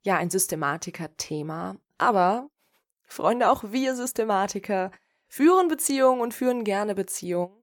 ja ein Systematiker Thema, aber Freunde auch wir Systematiker führen Beziehungen und führen gerne Beziehungen